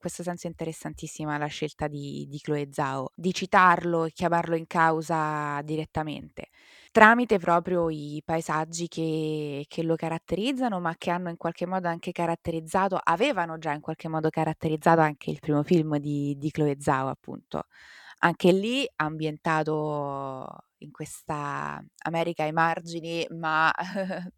questo senso interessantissima la scelta di, di Chloe Zhao, di citarlo e chiamarlo in causa direttamente. Tramite proprio i paesaggi che, che lo caratterizzano, ma che hanno in qualche modo anche caratterizzato, avevano già in qualche modo caratterizzato anche il primo film di, di Chloe Zhao, appunto. Anche lì, ambientato in questa America ai margini, ma